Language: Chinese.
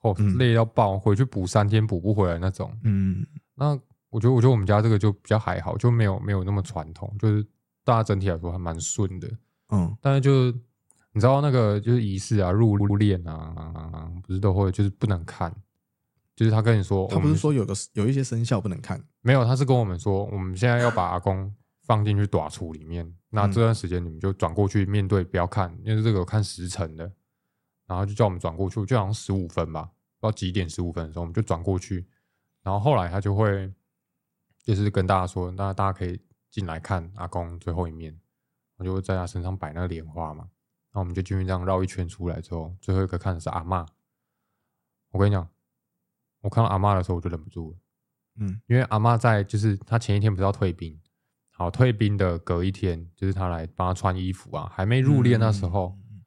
哦，累到爆，回去补三天补不回来那种。嗯，那。我觉得，我觉得我们家这个就比较还好，就没有没有那么传统，就是大家整体来说还蛮顺的。嗯，但是就是你知道那个就是仪式啊，入殓啊，不是都会就是不能看，就是他跟你说，他不是说有的有一些生肖不能看，没有，他是跟我们说，我们现在要把阿公放进去土里面、嗯，那这段时间你们就转过去面对，不要看，因为这个有看时辰的，然后就叫我们转过去，就好像十五分吧，不知道几点十五分的时候，我们就转过去，然后后来他就会。就是跟大家说，那大家可以进来看阿公最后一面。我就会在他身上摆那个莲花嘛。那我们就进去这样绕一圈出来之后，最后一个看的是阿妈。我跟你讲，我看到阿妈的时候，我就忍不住了。嗯，因为阿妈在，就是他前一天不是要退兵？好，退兵的隔一天，就是他来帮他穿衣服啊。还没入殓那时候，嗯嗯嗯